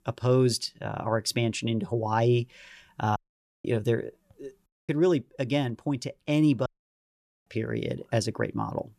opposed uh, our expansion into hawaii uh, you know they're could really, again, point to anybody period as a great model.